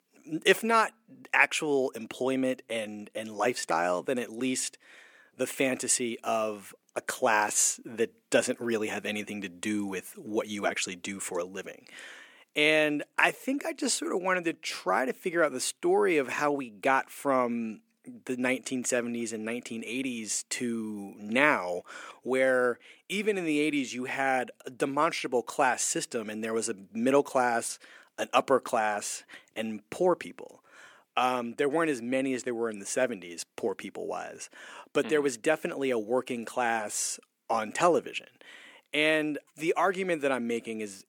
if not actual employment and and lifestyle then at least the fantasy of a class that doesn't really have anything to do with what you actually do for a living and i think i just sort of wanted to try to figure out the story of how we got from the 1970s and 1980s to now, where even in the 80s you had a demonstrable class system, and there was a middle class, an upper class, and poor people. Um, there weren't as many as there were in the 70s, poor people wise, but mm. there was definitely a working class on television. And the argument that I'm making is